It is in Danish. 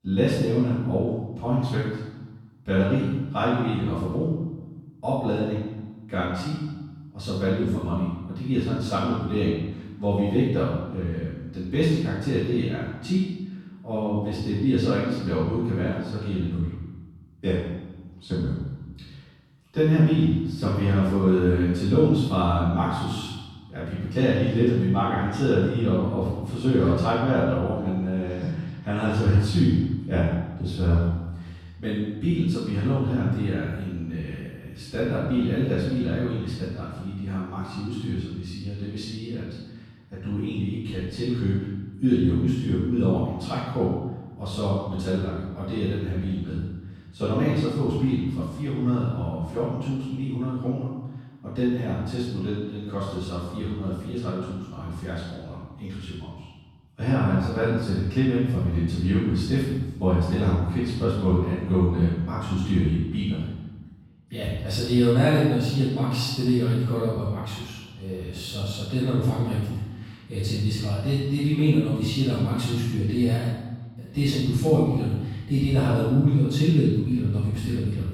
lastevne og påhængsvægt, batteri, rækkevidde og forbrug, opladning, garanti, og så value for money. Og det giver så en samlet vurdering, hvor vi vægter øh, den bedste karakter, det er 10, og hvis det bliver så ringe som det overhovedet kan være, så giver det 0. Ja, simpelthen. Den her bil, som vi har fået til låns fra Maxus. Ja, vi beklager lige lidt, at min makker, han sidder lige og, og forsøger at trække vejret derover, men øh, han har altså været syg. Ja, desværre. Men bilen, som vi har lånt her, det er en øh, standardbil. Alle deres biler er jo egentlig standard, fordi de har maxi udstyr, som de siger. Det vil sige, at, at du egentlig ikke kan tilkøbe yderligere udstyr ud over en trækkrog og så metallak, og det er den her bil med. Så normalt så fås bilen fra 414.900 kroner, og den her testmodel, den kostede så 434.070 kroner, inklusiv moms. Og her har jeg så valgt at sætte et klip ind fra mit interview med Steffen, hvor jeg stiller ham et kritisk spørgsmål angående Max-udstyr i bilerne. Ja, altså det er jo nærliggende at sige, at Max, det ligger rigtig godt op på Maxus. Så, så den har du fanget rigtigt til en vis grad. Det, det, vi mener, når vi siger, at der er Max det er, at det, som du får i bilerne, det er det, der har været muligt at tilvælge på bilerne, når vi bestiller bilerne.